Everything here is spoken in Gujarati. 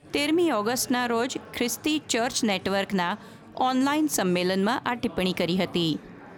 તેરમી ઓગસ્ટના રોજ ખ્રિસ્તી ચર્ચ નેટવર્કના ઓનલાઇન સંમેલનમાં આ ટિપ્પણી કરી હતી